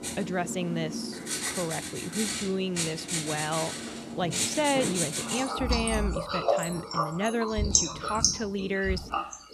addressing this. Correctly, who's doing this well? Like you said, you went to Amsterdam, you spent time in the Netherlands, you talked to leaders.